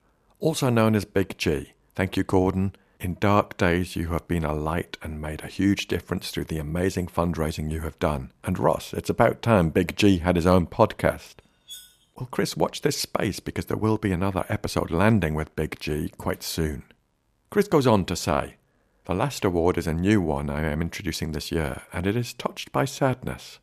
also known as Big G. Thank you, Gordon. In dark days, you have been a light and made a huge difference through the amazing fundraising you have done. And Ross, it's about time Big G had his own podcast. Well, Chris, watch this space because there will be another episode landing with Big G quite soon. Chris goes on to say, The last award is a new one I am introducing this year, and it is touched by sadness.